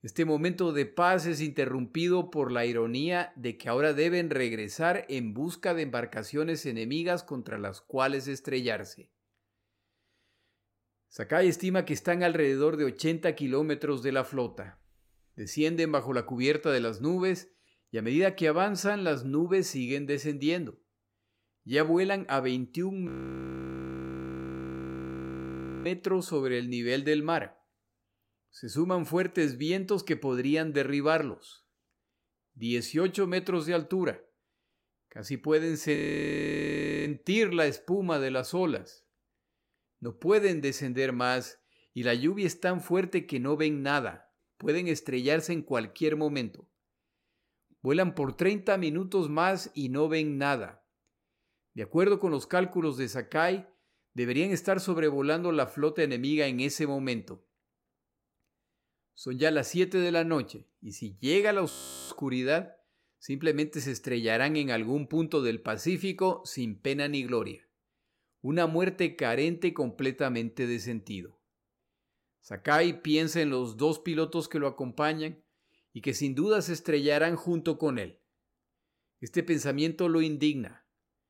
Este momento de paz es interrumpido por la ironía de que ahora deben regresar en busca de embarcaciones enemigas contra las cuales estrellarse. Sakai estima que están alrededor de 80 kilómetros de la flota. Descienden bajo la cubierta de las nubes y a medida que avanzan, las nubes siguen descendiendo. Ya vuelan a 21 metros sobre el nivel del mar. Se suman fuertes vientos que podrían derribarlos. 18 metros de altura. Casi pueden sentir la espuma de las olas. No pueden descender más y la lluvia es tan fuerte que no ven nada. Pueden estrellarse en cualquier momento. Vuelan por 30 minutos más y no ven nada. De acuerdo con los cálculos de Sakai, deberían estar sobrevolando la flota enemiga en ese momento. Son ya las siete de la noche, y si llega la oscuridad, simplemente se estrellarán en algún punto del Pacífico sin pena ni gloria. Una muerte carente y completamente de sentido. Sakai piensa en los dos pilotos que lo acompañan y que sin duda se estrellarán junto con él. Este pensamiento lo indigna.